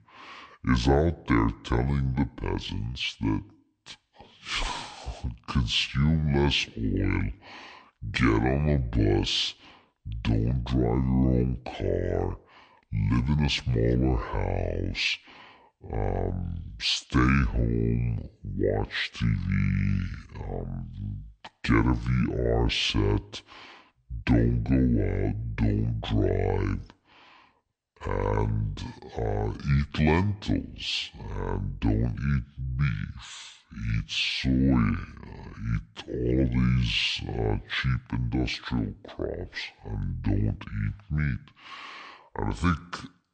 is out there telling the peasants that consume less oil get on a bus don't drive your own car. Live in a smaller house. Um, stay home. Watch TV. Um, get a VR set. Don't go out. Don't drive, and uh, eat lentils and don't eat beef. Eat soy. Uh, eat all of these uh, cheap industrial crops and don't eat meat. And I think